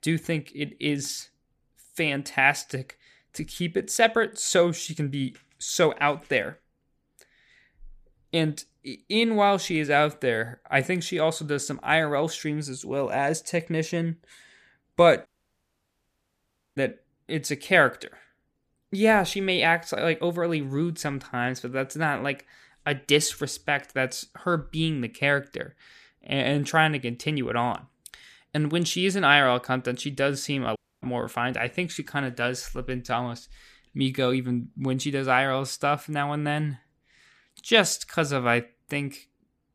do think it is fantastic to keep it separate so she can be so out there and in while she is out there i think she also does some irl streams as well as technician but that it's a character yeah she may act like overly rude sometimes but that's not like a disrespect that's her being the character and trying to continue it on and when she is in IRL content, she does seem a more refined. I think she kind of does slip into almost Miko, even when she does IRL stuff now and then. Just because of, I think